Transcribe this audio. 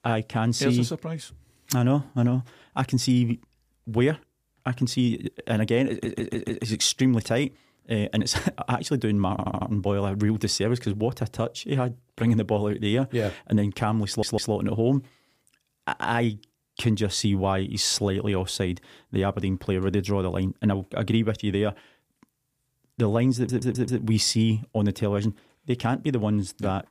I can see Here's a surprise. I know, I know. I can see where I can see, and again, it's extremely tight. Uh, and it's actually doing Martin Boyle a real disservice because what a touch he had bringing the ball out there yeah. and then calmly slotting it home. I can just see why he's slightly offside the Aberdeen player where they draw the line. And i agree with you there. The lines that we see on the television they can't be the ones that